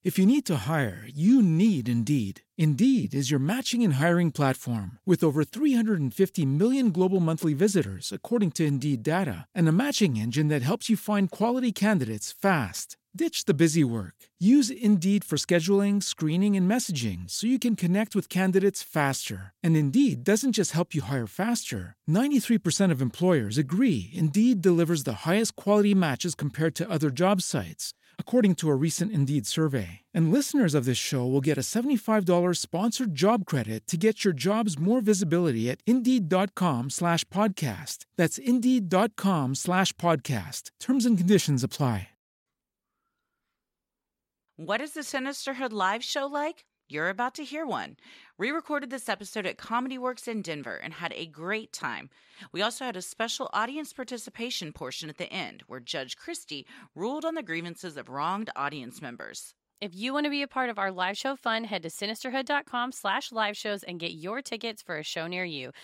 If you need to hire, you need Indeed. Indeed is your matching and hiring platform with over 350 million global monthly visitors, according to Indeed data, and a matching engine that helps you find quality candidates fast. Ditch the busy work. Use Indeed for scheduling, screening, and messaging so you can connect with candidates faster. And Indeed doesn't just help you hire faster. 93% of employers agree Indeed delivers the highest quality matches compared to other job sites, according to a recent Indeed survey. And listeners of this show will get a $75 sponsored job credit to get your jobs more visibility at Indeed.com slash podcast. That's Indeed.com slash podcast. Terms and conditions apply. What is the Sinisterhood live show like? You're about to hear one. We recorded this episode at Comedy Works in Denver and had a great time. We also had a special audience participation portion at the end where Judge Christie ruled on the grievances of wronged audience members if you want to be a part of our live show fun head to sinisterhood.com slash live shows and get your tickets for a show near you